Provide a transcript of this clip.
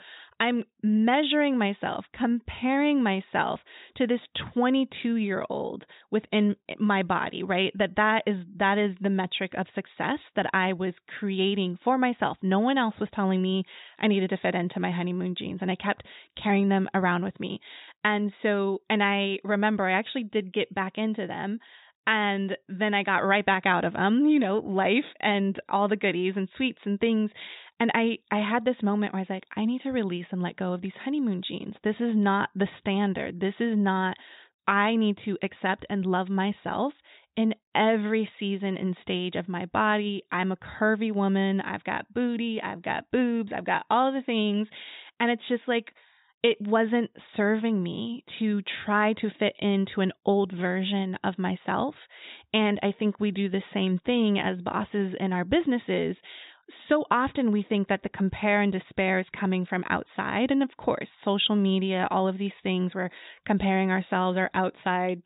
I'm measuring myself, comparing myself to this 22 year old within my body, right? That that is, that is the metric of success that I was creating for myself. No one else was telling me I needed to fit into my honeymoon jeans and I kept carrying them around with me. And so, and I remember I actually did get back into them. And then I got right back out of them, um, you know, life and all the goodies and sweets and things. And I, I had this moment where I was like, I need to release and let go of these honeymoon jeans. This is not the standard. This is not, I need to accept and love myself in every season and stage of my body. I'm a curvy woman. I've got booty. I've got boobs. I've got all the things. And it's just like, it wasn't serving me to try to fit into an old version of myself. And I think we do the same thing as bosses in our businesses. So often we think that the compare and despair is coming from outside. And of course, social media, all of these things, we're comparing ourselves or outside,